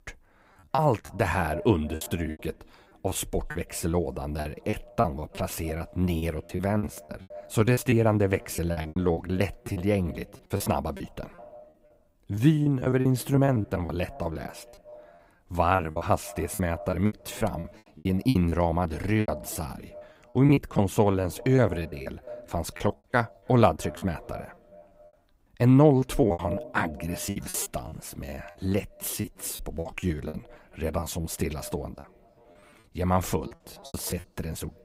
Allt det här understruket av sportväxellådan där ettan var placerat ner och till vänster. Så resterande växellägen låg lättillgängligt för snabba byten. Vyn över instrumenten var avläst. Varv och hastighetsmätare mitt fram i en inramad röd sarg. Och I mittkonsolens övre del fanns klocka och laddtrycksmätare. En 02 har en aggressiv stans med lätt sits på bakhjulen redan som stillastående. Ger man fullt så sätter den sig